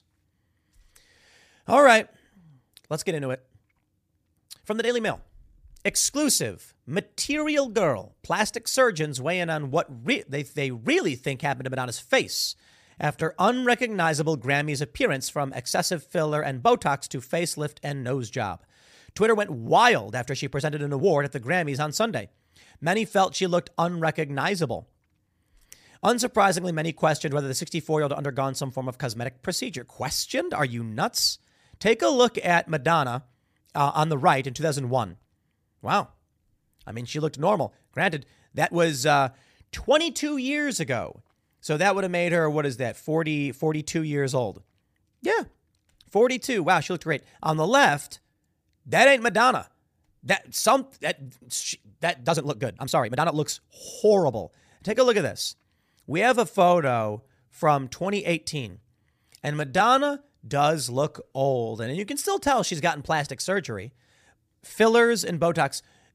All right. Let's get into it. From the Daily Mail. Exclusive, material girl, plastic surgeons weigh in on what re- they, they really think happened to Madonna's face after unrecognizable Grammys appearance from excessive filler and Botox to facelift and nose job. Twitter went wild after she presented an award at the Grammys on Sunday. Many felt she looked unrecognizable. Unsurprisingly, many questioned whether the 64 year old had undergone some form of cosmetic procedure. Questioned? Are you nuts? Take a look at Madonna uh, on the right in 2001 wow i mean she looked normal granted that was uh, 22 years ago so that would have made her what is that 40, 42 years old yeah 42 wow she looked great on the left that ain't madonna that some, that, she, that doesn't look good i'm sorry madonna looks horrible take a look at this we have a photo from 2018 and madonna does look old and you can still tell she's gotten plastic surgery fillers and botox